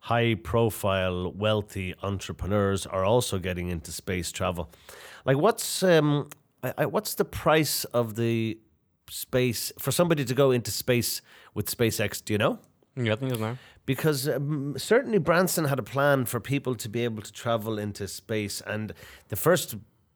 High-profile, wealthy entrepreneurs are also getting into space travel. Like, what's um, I, I, what's the price of the space for somebody to go into space with SpaceX? Do you know? Yeah, I think it's Because um, certainly, Branson had a plan for people to be able to travel into space, and the first.